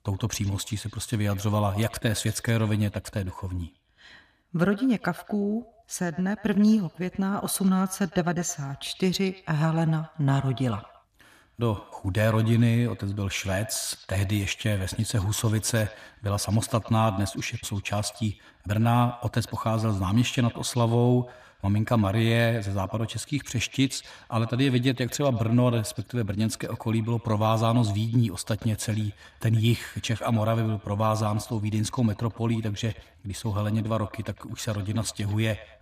touto přímostí se prostě vyjadřovala jak v té světské rovině, tak v té duchovní. V rodině Kavků se dne 1. května 1894 Helena narodila. Do chudé rodiny, otec byl Švéd, tehdy ještě vesnice Husovice byla samostatná, dnes už je součástí Brna. Otec pocházel z náměště nad Oslavou maminka Marie ze západu českých přeštic, ale tady je vidět, jak třeba Brno, respektive brněnské okolí, bylo provázáno s Vídní. Ostatně celý ten jich Čech a Moravy byl provázán s tou vídeňskou metropolí, takže když jsou heleně dva roky, tak už se rodina stěhuje